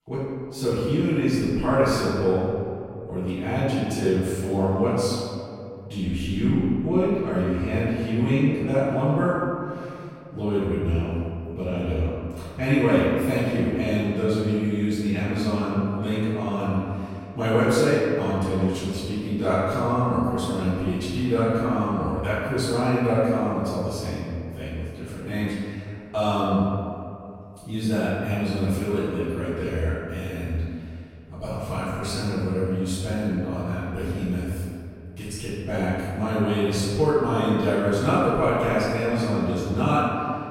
what so hewn is the participle or the adjective form. What's do you hew wood? Are you hand hewing that lumber? Lloyd would know, but I don't anyway. Thank you, and those of you who use the Amazon link on. My website on tangentiallyspeaking.com dot com or chrisryanphd.com dot com or thatchrisryan.com. dot com it's all the same thing with different names. Um, use that Amazon affiliate link right there, and about five percent of whatever you spend on that behemoth gets kicked back. My way to support my endeavors, not the podcast. Amazon does not